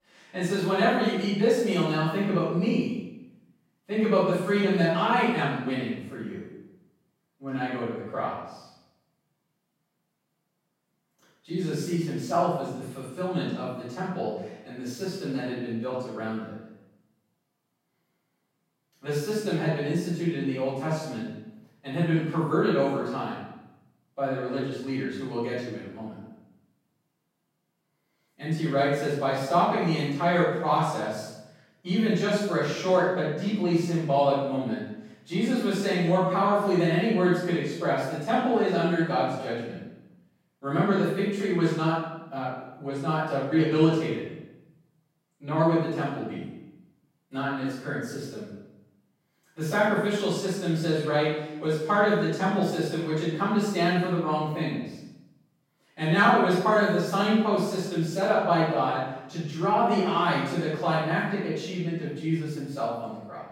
and says, Whenever you eat this meal now, think about me. Think about the freedom that I am winning for you when I go to the cross. Jesus sees himself as the fulfillment of the temple and the system that had been built around it. The system had been instituted in the Old Testament. And had been perverted over time by the religious leaders, who we'll get to in a moment. N.T. Wright says, by stopping the entire process, even just for a short but deeply symbolic moment, Jesus was saying more powerfully than any words could express: the temple is under God's judgment. Remember, the fig tree was not uh, was not uh, rehabilitated, nor would the temple be, not in its current system the sacrificial system says wright was part of the temple system which had come to stand for the wrong things and now it was part of the signpost system set up by god to draw the eye to the climactic achievement of jesus himself on the